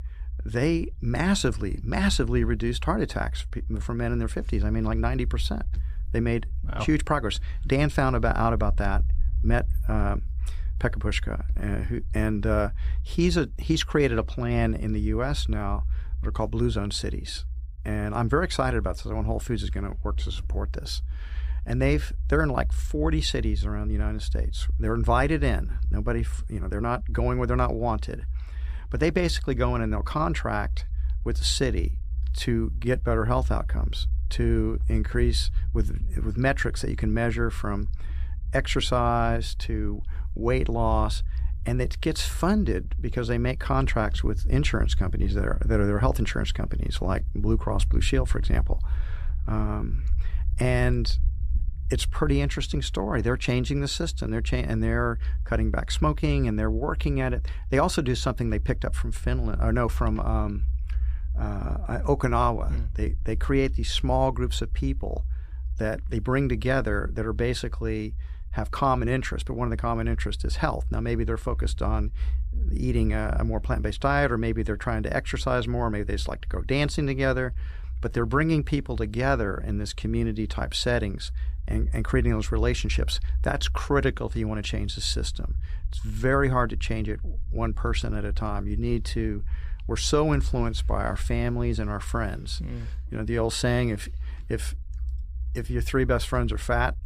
They massively, massively reduced heart attacks for men in their fifties. I mean, like ninety percent. They made wow. huge progress. Dan found about out about that. Met uh, Pekka Pushka, uh, who and uh, he's a he's created a plan in the U.S. now that are called Blue Zone cities. And I'm very excited about this. I want Whole Foods is going to work to support this. And they've they're in like forty cities around the United States. They're invited in. Nobody, you know, they're not going where they're not wanted. But they basically go in and they'll contract with the city to get better health outcomes, to increase with with metrics that you can measure from exercise to weight loss, and it gets funded because they make contracts with insurance companies that are that are their health insurance companies, like Blue Cross Blue Shield, for example, um, and. It's pretty interesting story. They're changing the system. They're cha- and they're cutting back smoking, and they're working at it. They also do something they picked up from Finland. or no, from um, uh, Okinawa. Yeah. They, they create these small groups of people that they bring together that are basically have common interest. But one of the common interest is health. Now maybe they're focused on eating a, a more plant based diet, or maybe they're trying to exercise more. Maybe they just like to go dancing together. But they're bringing people together in this community type settings. And, and creating those relationships—that's critical if you want to change the system. It's very hard to change it one person at a time. You need to—we're so influenced by our families and our friends. Mm. You know the old saying: if, if, if your three best friends are fat,